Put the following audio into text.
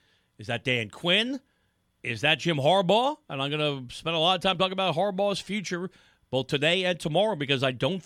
Is that Dan Quinn? Is that Jim Harbaugh? And I'm going to spend a lot of time talking about Harbaugh's future well today and tomorrow because i don't